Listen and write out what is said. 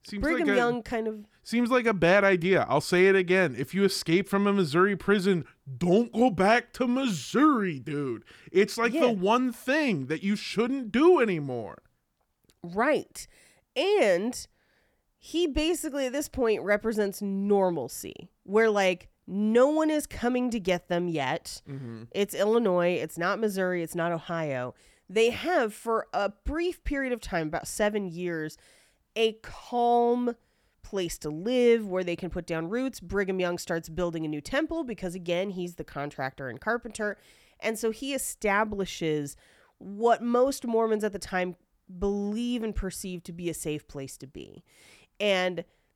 seems Brigham like a, Young kind of. Seems like a bad idea. I'll say it again. If you escape from a Missouri prison, don't go back to Missouri, dude. It's like yeah. the one thing that you shouldn't do anymore. Right. And. He basically, at this point, represents normalcy, where like no one is coming to get them yet. Mm-hmm. It's Illinois, it's not Missouri, it's not Ohio. They have, for a brief period of time, about seven years, a calm place to live where they can put down roots. Brigham Young starts building a new temple because, again, he's the contractor and carpenter. And so he establishes what most Mormons at the time believe and perceive to be a safe place to be and